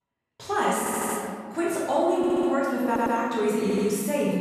Plus, Quince only works with factories that use safe